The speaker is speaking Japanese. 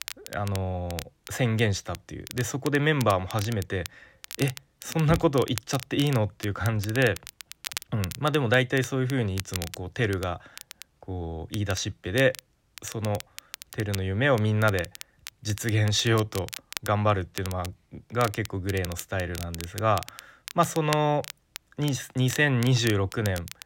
あのー、宣言したっていうでそこでメンバーも初めて「えそんなこと言っちゃっていいの?」っていう感じで、うん、まあでも大体そういうふうにいつもこうテルがこう言い出しっぺでそのテルの夢をみんなで実現しようと頑張るっていうのが,が結構グレーのスタイルなんですがまあその2026年